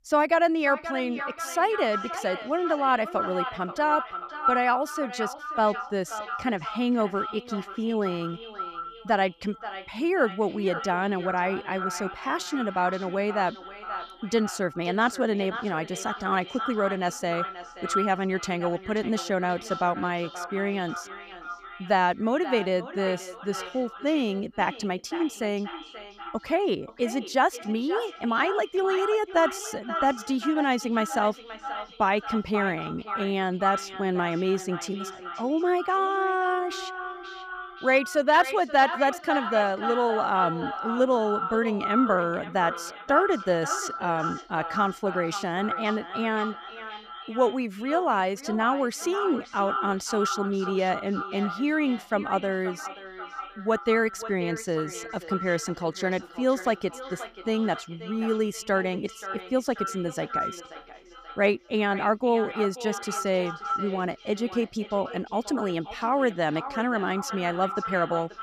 so i got in the airplane excited because i learned a lot i felt really pumped up but i also just felt this kind of hangover icky feeling that i'd compared what we had done and what i i was so passionate about in a way that didn't serve me. And that's what enabled, you know, I just sat down. I quickly wrote an essay, which we have on your tango. We'll put it in the show notes about my experience that motivated this this whole thing back to my team, saying, Okay, is it just me? Am I like the only idiot? That's that's dehumanizing myself by comparing. And that's when my amazing team was like, Oh my gosh right so that's what that that's kind of the little um little burning ember that started this um uh, conflagration and and what we've realized and now we're seeing out on social media and and hearing from others what their experiences of comparison culture and it feels like it's this thing that's really starting it's it feels like it's in the zeitgeist right and our goal is just to say we want to educate people and ultimately empower them it kind of reminds me i love the parable